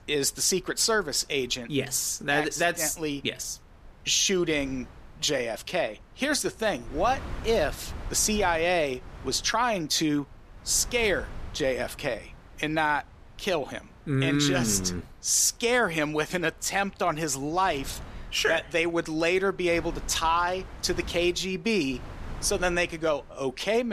is the secret service agent yes that, that's accidentally yes shooting jfk here's the thing what if the cia was trying to scare jfk and not kill him mm. and just scare him with an attempt on his life sure. that they would later be able to tie to the kgb so then they could go okay